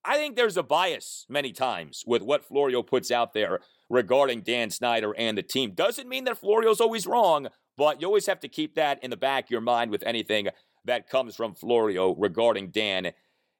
I think there's a bias many times with what Florio puts out there regarding Dan Snyder and the team. Doesn't mean that Florio's always wrong, but you always have to keep that in the back of your mind with anything that comes from Florio regarding Dan